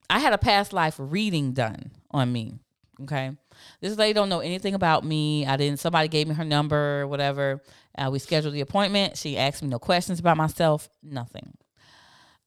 I had a past life reading done on me, okay? This lady don't know anything about me. I didn't somebody gave me her number or whatever. Uh we scheduled the appointment. She asked me no questions about myself, nothing.